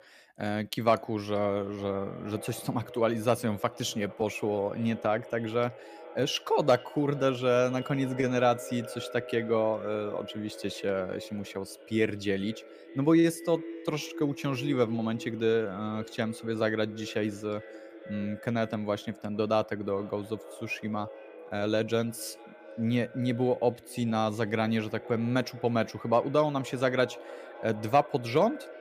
kiwaku, że, że, że coś z tą aktualizacją faktycznie poszło nie tak. Także szkoda, kurde, że na koniec generacji coś takiego oczywiście się, się musiał spierdzielić. No, bo jest to troszeczkę uciążliwe w momencie, gdy chciałem sobie zagrać dzisiaj z Kenetem właśnie w ten dodatek do Ghost of Tsushima Legends. Nie, nie było opcji na zagranie, że tak powiem, meczu po meczu. Chyba udało nam się zagrać dwa podrząd,